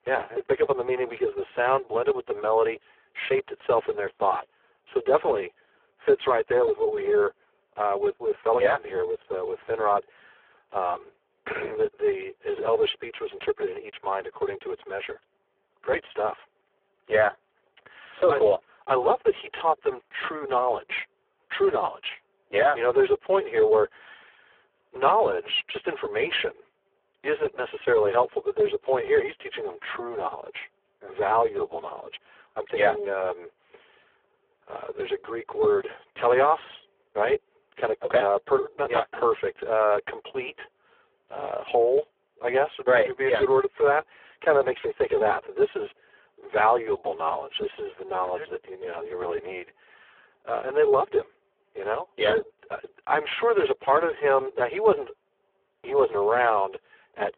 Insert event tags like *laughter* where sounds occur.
Yeah. Mm-hmm. They pick up on the meaning because the sound blended with the melody shaped itself in their thought. So definitely. Fits right there with what we hear uh, with with yeah. here with uh, with Finrod um, *clears* that the, the his Elvish speech was interpreted in each mind according to its measure. Great stuff. Yeah, so I, cool. I love that he taught them true knowledge, true knowledge. Yeah, you know, there's a point here where knowledge, just information, isn't necessarily helpful. But there's a point here. He's teaching them true knowledge, mm-hmm. valuable knowledge. I'm thinking. Yeah. Um, uh, there's a Greek word teleos, right? Kind of okay. uh, per, not, yeah. not perfect, uh, complete, uh, whole. I guess would right. maybe be a yeah. good word for that. Kind of makes me think of that. That this is valuable knowledge. This is the knowledge mm-hmm. that you, you know you really need. Uh, and they loved him, you know. Yeah, uh, I'm sure there's a part of him. Now he wasn't, he wasn't around at